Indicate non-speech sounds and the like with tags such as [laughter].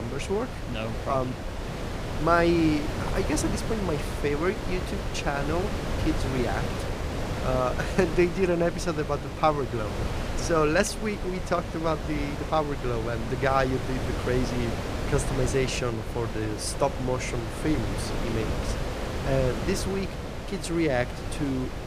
work. No problem. Um, my, I guess at this point, my favorite YouTube channel, Kids React. Uh, [laughs] they did an episode about the Power Glove. So last week we talked about the the Power Glove and the guy who did the crazy customization for the stop motion films he makes. And uh, this week, Kids React to